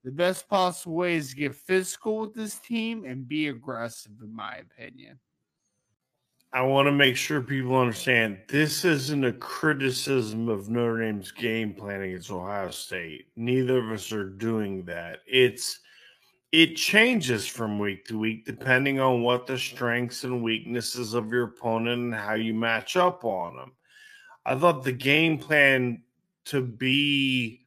the best possible way is to get physical with this team and be aggressive in my opinion i want to make sure people understand this isn't a criticism of notre dame's game plan against ohio state neither of us are doing that it's it changes from week to week depending on what the strengths and weaknesses of your opponent and how you match up on them i thought the game plan to be